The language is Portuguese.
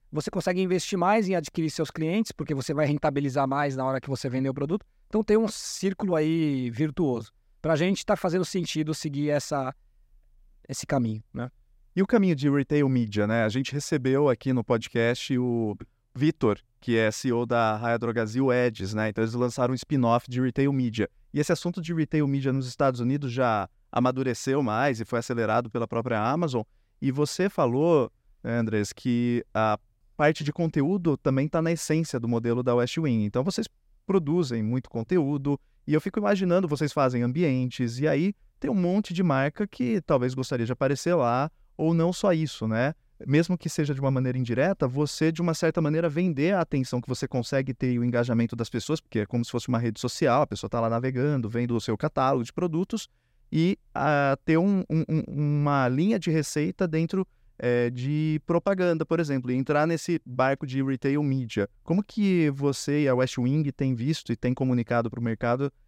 você consegue investir mais em adquirir seus clientes, porque você vai rentabilizar mais na hora que você vender o produto. Então, tem um círculo aí virtuoso para a gente estar tá fazendo sentido seguir essa... esse caminho, né? E o caminho de Retail Media, né? A gente recebeu aqui no podcast o Vitor, que é CEO da e Edges, né? Então eles lançaram um spin-off de Retail Media. E esse assunto de Retail Media nos Estados Unidos já amadureceu mais e foi acelerado pela própria Amazon. E você falou, Andres, que a parte de conteúdo também está na essência do modelo da West Wing. Então vocês produzem muito conteúdo e eu fico imaginando vocês fazem ambientes e aí tem um monte de marca que talvez gostaria de aparecer lá, ou não só isso, né? Mesmo que seja de uma maneira indireta, você de uma certa maneira vender a atenção que você consegue ter e o engajamento das pessoas, porque é como se fosse uma rede social, a pessoa está lá navegando, vendo o seu catálogo de produtos, e a, ter um, um, uma linha de receita dentro é, de propaganda, por exemplo, e entrar nesse barco de retail media. Como que você e a West Wing têm visto e tem comunicado para o mercado